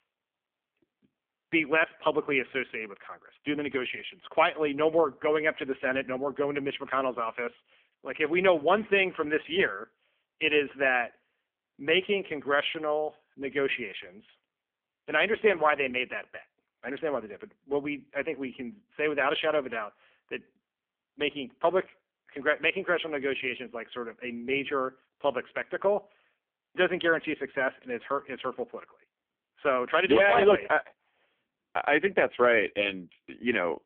Be less publicly associated with Congress. Do the negotiations quietly. No more going up to the Senate. No more going to Mitch McConnell's office. Like if we know one thing from this year, it is that making congressional negotiations—and I understand why they made that bet. I understand why they did. But what we—I think—we can say without a shadow of a doubt that making public making congressional negotiations like sort of a major public spectacle doesn't guarantee success and is hurt is hurtful politically. So try to do it quietly. I think that's right, and you know,